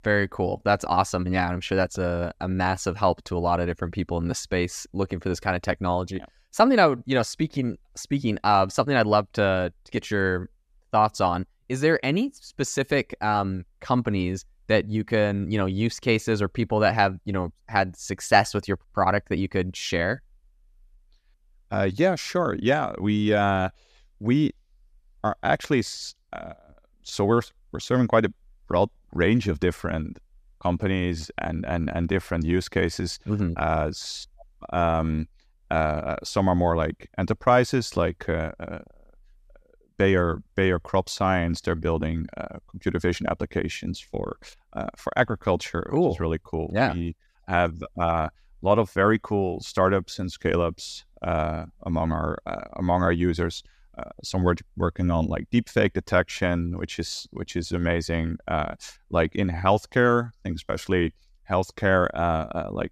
very cool that's awesome yeah i'm sure that's a, a massive help to a lot of different people in the space looking for this kind of technology yeah. something i would you know speaking speaking of something i'd love to to get your thoughts on is there any specific um, companies that you can you know use cases or people that have you know had success with your product that you could share uh yeah sure yeah we uh we are actually uh, so, we're, we're serving quite a broad range of different companies and, and, and different use cases. Mm-hmm. Uh, s- um, uh, some are more like enterprises, like uh, Bayer, Bayer Crop Science. They're building uh, computer vision applications for, uh, for agriculture, cool. which is really cool. Yeah. We have a uh, lot of very cool startups and scale ups uh, among, uh, among our users. Uh, some work working on like deep fake detection which is which is amazing uh, like in healthcare things especially healthcare uh, uh,